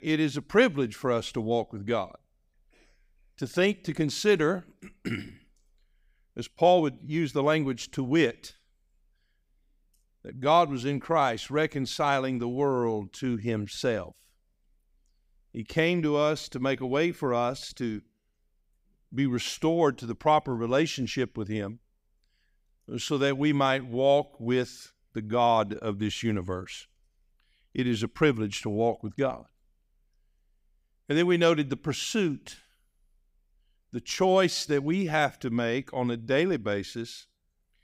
it is a privilege for us to walk with God, to think, to consider, as Paul would use the language to wit, that God was in Christ reconciling the world to Himself. He came to us to make a way for us to. Be restored to the proper relationship with Him so that we might walk with the God of this universe. It is a privilege to walk with God. And then we noted the pursuit, the choice that we have to make on a daily basis